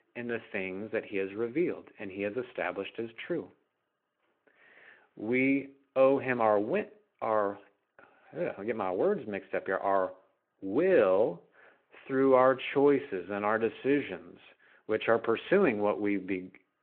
in the things that he has revealed and he has established as true. we owe him our went our yeah, I'll get my words mixed up here. Our will through our choices and our decisions, which are pursuing what we be,